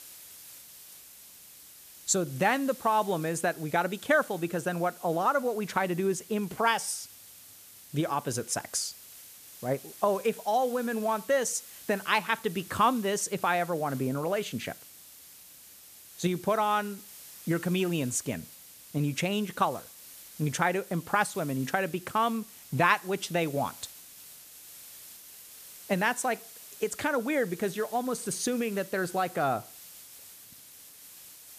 So then the problem is that we got to be careful because then what a lot of what we try to do is impress the opposite sex, right? Oh, if all women want this, then I have to become this if I ever want to be in a relationship. So you put on your chameleon skin and you change color and you try to impress women, you try to become that which they want. And that's like, it's kind of weird because you're almost assuming that there's like a,